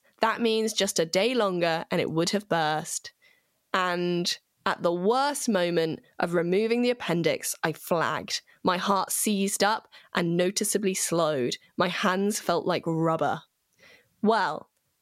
that means just a day longer and it would have burst and at the worst moment of removing the appendix i flagged my heart seized up and noticeably slowed my hands felt like rubber well